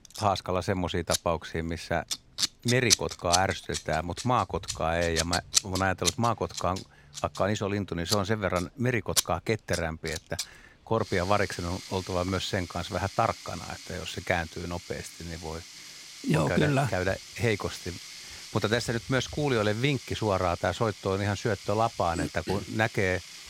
haaskalla semmoisia tapauksia, missä merikotkaa ärsytetään, mutta maakotkaa ei. Ja mä mä oon ajatellut, että maakotkaan, vaikka on iso lintu, niin se on sen verran merikotkaa ketterämpi, että korpia variksen on oltava myös sen kanssa vähän tarkkana, että jos se kääntyy nopeasti, niin voi, Joo, voi käydä, kyllä. käydä heikosti. Mutta tässä nyt myös kuulijoille vinkki suoraan. Tämä soitto on ihan syöttö lapaan, että kun näkee